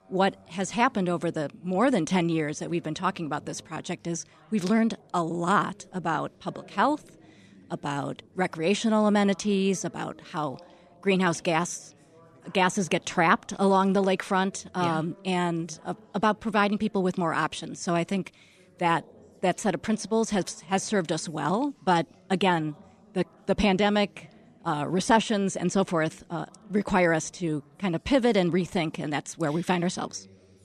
What has happened over the more than ten years that we've been talking about this project is we've learned a lot about public health, about recreational amenities, about how greenhouse gas, gases get trapped along the lakefront, um, yeah. and uh, about providing people with more options. So I think that that set of principles has has served us well. But again, the the pandemic. Uh, recessions and so forth uh, require us to kind of pivot and rethink and that's where we find ourselves